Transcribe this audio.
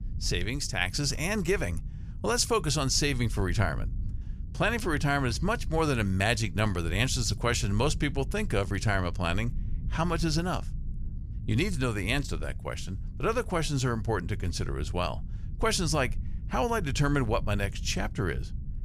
savings, taxes, and giving. Well, let's focus on saving for retirement. Planning for retirement is much more than a magic number that answers the question most people think of retirement planning, how much is enough? You need to know the answer to that question, but other questions are important to consider as well. Questions like How will I determine what my next chapter is?